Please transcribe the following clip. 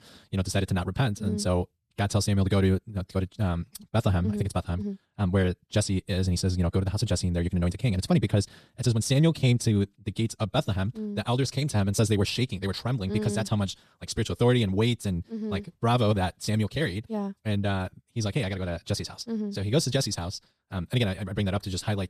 you know, decided to not repent. Mm-hmm. And so God tells Samuel to go to, you know, to go to um, Bethlehem, mm-hmm. I think it's Bethlehem, mm-hmm. um, where Jesse is. And he says, you know, go to the house of Jesse and there you can anoint a king. And it's funny because it says, when Samuel came to the gates of Bethlehem, mm-hmm. the elders came to him and says they were shaking, they were trembling mm-hmm. because that's how much like spiritual authority and weight, and mm-hmm. like Bravo that Samuel carried. Yeah. And, uh, he's like, Hey, I got to go to Jesse's house. Mm-hmm. So he goes to Jesse's house. Um, and again, I, I bring that up to just